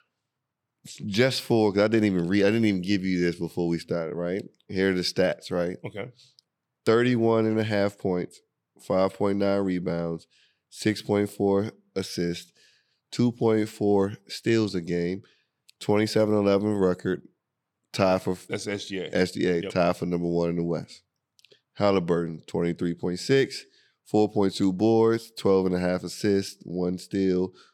just for because I didn't even read, I didn't even give you this before we started right here are the stats right okay 31 and a half points 5.9 rebounds 6.4 assists, 2.4 steals a game, 27 11 record, tie for. That's SDA. SDA, yep. tie for number one in the West. Halliburton, 23.6, 4.2 boards, 12 and a half assists, one steal,